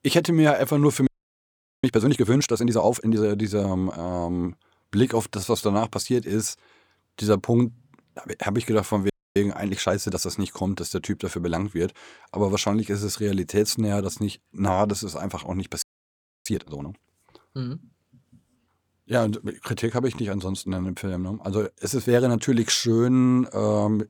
Ich hätte mir einfach nur für mich persönlich gewünscht, dass in dieser Auf, in dieser diesem ähm, Blick auf das, was danach passiert, ist dieser Punkt, habe ich gedacht, von wegen eigentlich Scheiße, dass das nicht kommt, dass der Typ dafür belangt wird. Aber wahrscheinlich ist es realitätsnäher, dass nicht, na, das ist einfach auch nicht passiert. So, ne? mhm. Ja, und Kritik habe ich nicht ansonsten an dem Film genommen. Also, es wäre natürlich schön,